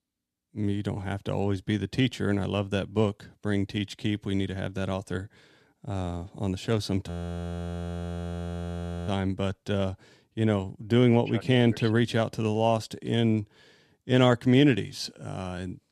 you don't have to always be the teacher and i love that book bring teach keep we need to have that author uh, on the show sometime but uh, you know doing what we can to reach out to the lost in in our communities uh, and